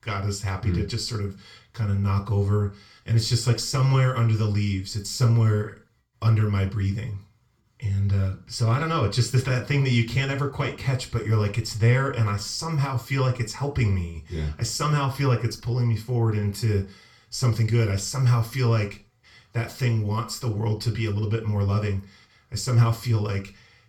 god is happy mm-hmm. to just sort of kind of knock over and it's just like somewhere under the leaves it's somewhere under my breathing and uh, so i don't know it's just this, that thing that you can't ever quite catch but you're like it's there and i somehow feel like it's helping me yeah. i somehow feel like it's pulling me forward into something good i somehow feel like that thing wants the world to be a little bit more loving i somehow feel like